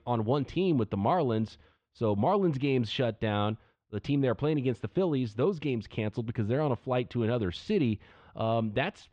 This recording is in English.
on one team with the Marlins. So, Marlins games shut down. The team they're playing against the Phillies, those games canceled because they're on a flight to another city. Um, that's